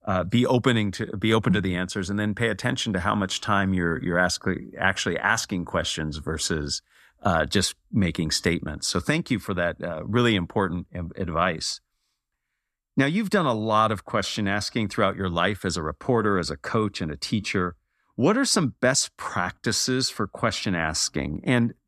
uh, be opening to be open to the answers and then pay attention to how much time you're, you're ask, actually asking questions versus uh, just making statements. So thank you for that uh, really important advice. Now you've done a lot of question asking throughout your life as a reporter, as a coach, and a teacher. What are some best practices for question asking? And